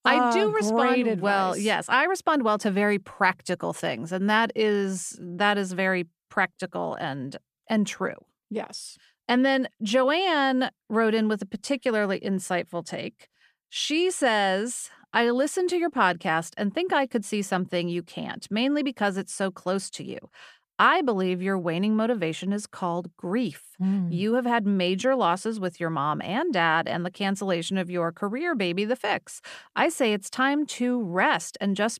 i oh, do respond well yes i respond well to very practical things and that is that is very practical and and true yes and then joanne wrote in with a particularly insightful take she says i listen to your podcast and think i could see something you can't mainly because it's so close to you I believe your waning motivation is called grief. Mm. You have had major losses with your mom and dad and the cancellation of your career baby the fix. I say it's time to rest and just